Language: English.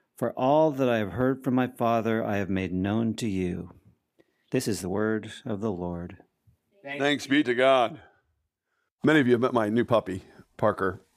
for all that I have heard from my Father I have made known to you. This is the word of the Lord. Thanks. Thanks be to God. Many of you have met my new puppy, Parker.